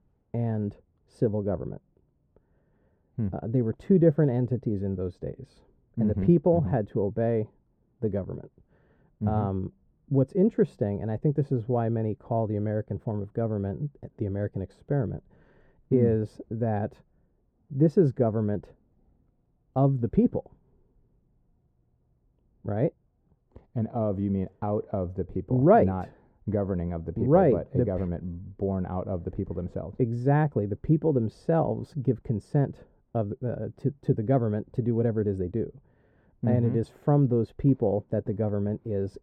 and civil government hmm. uh, they were two different entities in those days and mm-hmm. the people mm-hmm. had to obey the government mm-hmm. um, what's interesting and i think this is why many call the american form of government the american experiment mm-hmm. is that this is government of the people. Right? And of, you mean out of the people. Right. Not governing of the people, right. but a the government p- born out of the people themselves. Exactly. The people themselves give consent of uh, to, to the government to do whatever it is they do. Mm-hmm. And it is from those people that the government is